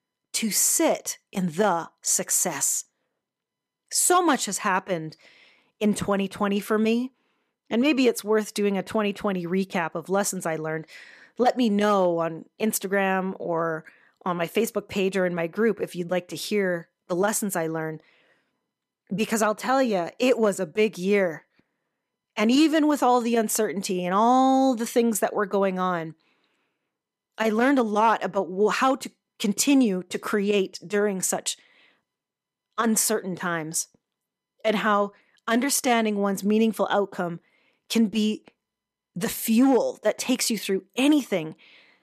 to sit in the success. So much has happened in 2020 for me. And maybe it's worth doing a 2020 recap of lessons I learned. Let me know on Instagram or on my Facebook page or in my group if you'd like to hear the lessons I learned. Because I'll tell you, it was a big year. And even with all the uncertainty and all the things that were going on, I learned a lot about how to continue to create during such uncertain times and how understanding one's meaningful outcome can be the fuel that takes you through anything